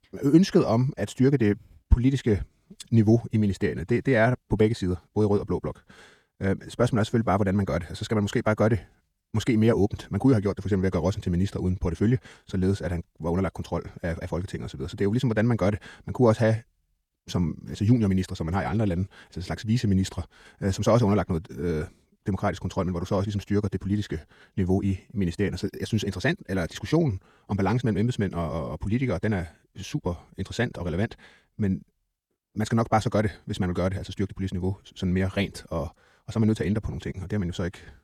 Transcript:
ønsket om at styrke det politiske niveau i ministerierne, det, det, er på begge sider, både rød og blå blok. Øh, spørgsmålet er selvfølgelig bare, hvordan man gør det. Så altså, skal man måske bare gøre det måske mere åbent. Man kunne jo have gjort det for eksempel ved at gøre Rossen til minister uden på det følge, således at han var underlagt kontrol af, af Folketinget osv. Så, så det er jo ligesom, hvordan man gør det. Man kunne også have som altså juniorminister, som man har i andre lande, altså en slags viseminister, som så også er underlagt noget øh, demokratisk kontrol, men hvor du så også ligesom styrker det politiske niveau i ministeriet. Så jeg synes, interessant eller diskussionen om balance mellem embedsmænd og, og, og politikere, den er super interessant og relevant. Men man skal nok bare så gøre det, hvis man vil gøre det, altså styrke det politiske niveau sådan mere rent. Og, og så er man nødt til at ændre på nogle ting. Og det har man jo så ikke